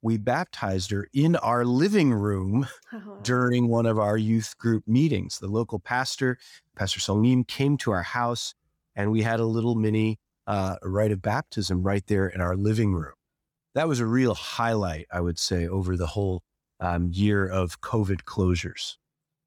we baptized her in our living room during one of our youth group meetings. The local pastor, Pastor Salim, came to our house and we had a little mini uh, rite of baptism right there in our living room. That was a real highlight, I would say, over the whole um, year of COVID closures.